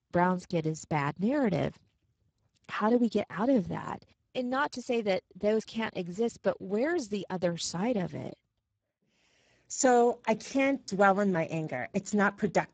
Browns get is bad narrative. How do we get out of that? And not to say that those can't exist, but where's the other side of it? So I can't dwell on my anger. It's not